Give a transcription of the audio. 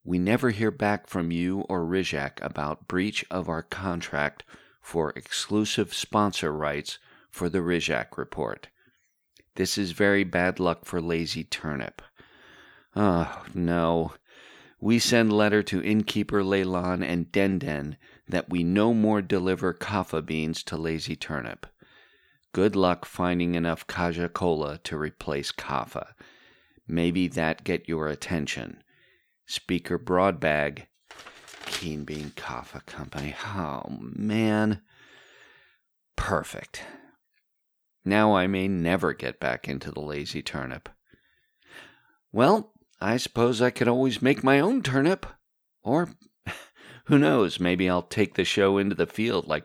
we never hear back from you or Rizhak about breach of our contract for exclusive sponsor rights for the Rizhak report. This is very bad luck for Lazy Turnip. Oh no. We send letter to Innkeeper Leilan and Denden Den that we no more deliver kaffa beans to Lazy Turnip. Good luck finding enough Kaja Cola to replace kaffa. Maybe that get your attention. Speaker Broadbag Keen Bean Kaffa Company. Oh man Perfect. Now I may never get back into the lazy turnip. Well, I suppose I could always make my own turnip. Or, who knows, maybe I'll take the show into the field